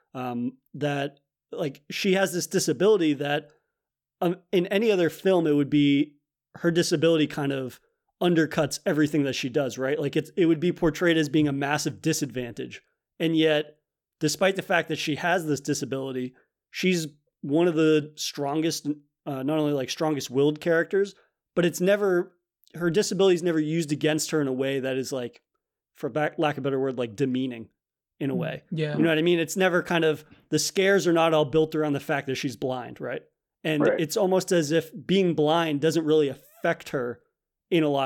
Um, that, like, she has this disability that um, in any other film, it would be her disability kind of undercuts everything that she does, right? Like, it's, it would be portrayed as being a massive disadvantage. And yet, despite the fact that she has this disability, she's one of the strongest, uh, not only like strongest willed characters, but it's never her disability is never used against her in a way that is like for back, lack of a better word like demeaning in a way yeah you know what i mean it's never kind of the scares are not all built around the fact that she's blind right and right. it's almost as if being blind doesn't really affect her in a